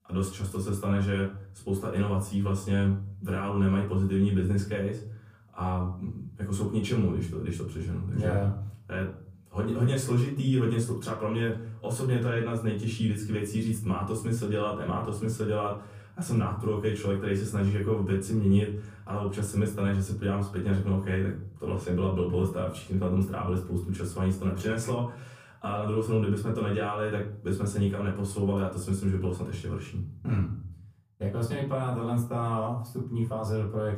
A dost často se stane, že spousta inovací vlastně v reálu nemají pozitivní business case a jako jsou k ničemu, když to, když to přeženu. Hodně, hodně, složitý, hodně, třeba pro mě osobně to je jedna z nejtěžších vždycky věcí říct, má to smysl dělat, nemá to smysl dělat. Já jsem nátru, okay, člověk, který se snaží jako věci měnit, ale občas se mi stane, že se podívám zpětně a řeknu, OK, tak to vlastně byla blbost a všichni jsme na tom strávili spoustu času a nic to nepřineslo. A na druhou stranu, kdybychom to nedělali, tak bychom se nikam neposouvali a to si myslím, že by bylo snad ještě horší. Hmm. Jak vlastně vypadá ta vstupní fáze do